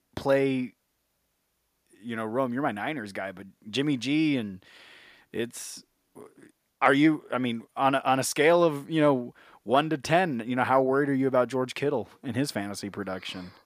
play you know, Rome, you're my Niners guy, but Jimmy G, and it's are you? I mean, on a, on a scale of, you know, one to 10, you know, how worried are you about George Kittle in his fantasy production?